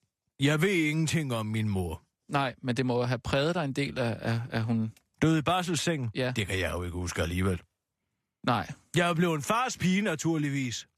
Jeg ved ingenting om min mor. Nej, men det må have præget dig en del af, af, af hun... Døde i barselsseng? Ja. Det kan jeg jo ikke huske alligevel. Nej. Jeg er blevet en fars pige, naturligvis.